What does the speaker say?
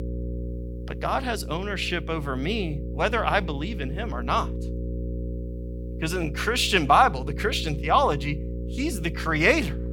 but God has ownership over me whether I believe in Him or not. Because in the Christian Bible, the Christian theology, He's the creator,